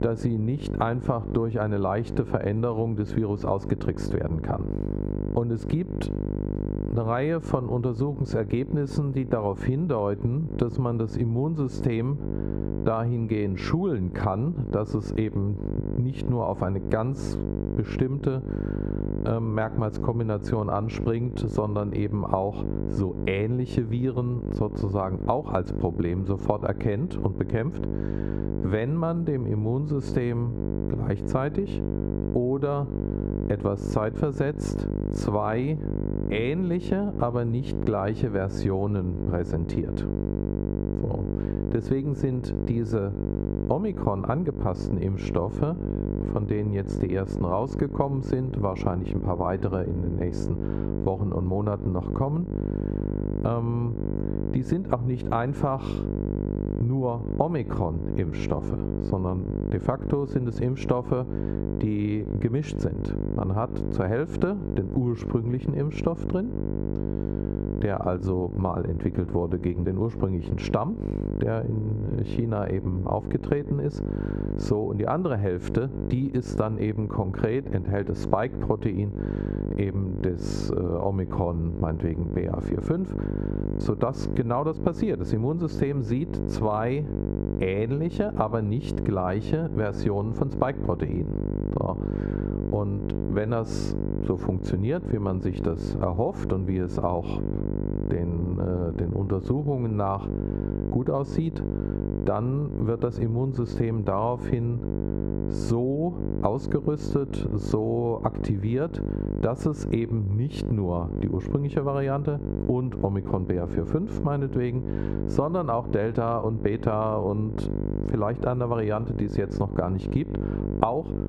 dass sie nicht einfach durch eine leichte Veränderung des Virus ausgetrickst werden kann. Und es gibt eine Reihe von Untersuchungsergebnissen, die darauf hindeuten, dass man das Immunsystem dahingehend schulen kann, dass es eben nicht nur auf eine ganz bestimmte Merkmalskombination anspringt, sondern eben auch so ähnliche Viren sozusagen auch als Problem sofort erkennt und bekämpft, wenn man dem Immunsystem gleichzeitig oder etwas Zeit versetzt. Zwei ähnliche, aber nicht gleiche Versionen präsentiert. So. Deswegen sind diese Omikron angepassten Impfstoffe, von denen jetzt die ersten rausgekommen sind, wahrscheinlich ein paar weitere in den nächsten Wochen und Monaten noch kommen. Ähm, die sind auch nicht einfach nur Omikron-Impfstoffe, sondern de facto sind es Impfstoffe, die gemischt sind. Man hat zur Hälfte den ursprünglichen Impfstoff drin, der also mal entwickelt wurde gegen den ursprünglichen Stamm, der in China eben aufgetreten ist. So, und die andere Hälfte, die ist dann eben konkret, enthält das Spike-Protein, eben des äh, Omikron, meinetwegen BA45, sodass genau das passiert. Das Immunsystem sieht zwei ähnliche, aber nicht gleiche Versionen von Spike-Protein. Da und wenn das so funktioniert, wie man sich das erhofft und wie es auch den, äh, den Untersuchungen nach gut aussieht, dann wird das Immunsystem daraufhin so ausgerüstet, so aktiviert, dass es eben nicht nur die ursprüngliche Variante und Omikron BA45, meinetwegen, sondern auch Delta und Beta und vielleicht eine Variante, die es jetzt noch gar nicht gibt, auch